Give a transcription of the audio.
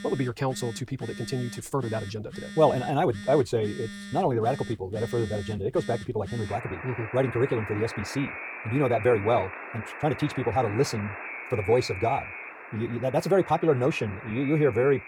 what would be your counsel to people that continue to further that agenda today? Well and, and I would I would say it's not only the radical people that have furthered that agenda. it goes back to people like Henry Blackaby mm-hmm. writing curriculum for the SBC and you know that very well and tr- trying to teach people how to listen for the voice of God. You, you, that, that's a very popular notion. you, you hear very,